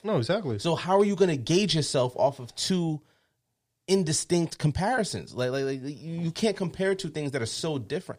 No, exactly. So, how are you gonna gauge yourself off of two? Indistinct comparisons like, like, like you, you can't compare two things that are so